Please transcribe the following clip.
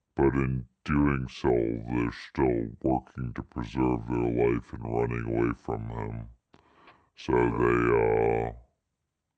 But in doing so, they're still working to preserve their life and running away from him. So they